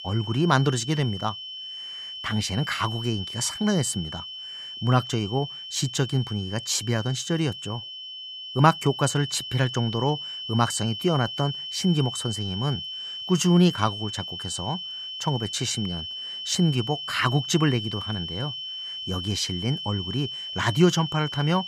얼굴이 만들어지게 됩니다 당시에는 가곡의 인기가 상당했습니다 문학적이고 시적인 분위기가 지배하던 시절이었죠 음악 교과서를 집필할 정도로 음악성이 뛰어났던 신기복 선생님은 꾸준히 가곡을 작곡해서 (1970년) 신기복 가곡집을 내기도 하는데요. 여기에 실린 얼굴이 라디오 전파를 타며